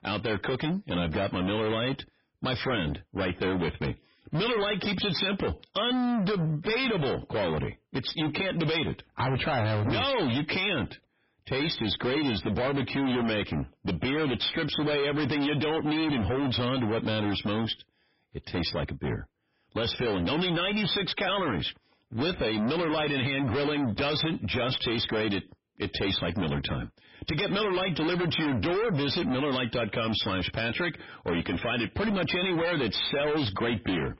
Out there cooking and I've got my Miller Lite, my friend, right there with me. Miller Lite keeps it simple. Undebatable quality. It's you can't debate it. I would try it. No, lose. you can't taste as great as the barbecue you're making the beer that strips away everything you don't need and holds on to what matters most it tastes like a beer less filling only 96 calories with a miller lite in hand grilling doesn't just taste great it, it tastes like miller time. to get miller lite delivered to your door visit millerlite.com patrick or you can find it pretty much anywhere that sells great beer